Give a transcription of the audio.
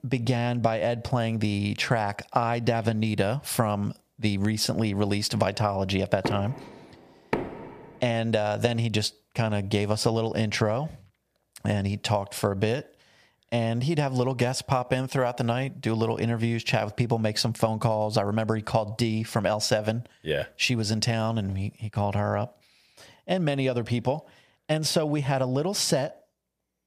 began by Ed playing the track "I Davenita" from the recently released Vitology at that time, and uh, then he just kind of gave us a little intro, and he talked for a bit and he'd have little guests pop in throughout the night do little interviews chat with people make some phone calls i remember he called d from l7 yeah she was in town and he, he called her up and many other people and so we had a little set